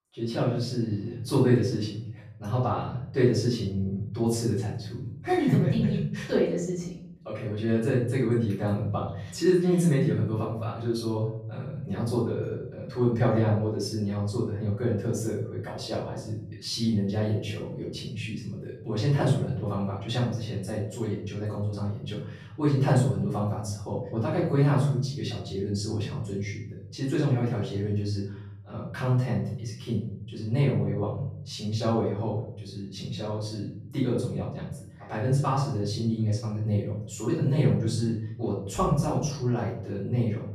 ？诀窍就是做对的事情，然后把对的事情多次的产出。那你怎么定义对的事情？OK，我觉得这这个问题非常的棒。其实经营自媒体有很多方法，就是说，呃，你要做的呃图文漂亮，或者是你要做的很有个人特色，会搞笑，还是吸引人家眼球，有情绪什么的。我先探索了很多方法，就像我之前在做研究，在工作上研究，我已经探索很多方法之后，我大概归纳出几个小结论，是我想要遵循的。其实最重要一条结论就是，呃，content is king，就是内容为王，行销为后，就是行销是。第二种要这样子，百分之八十的心力应该是放在内容。所谓的内容，就是我创造出来的内容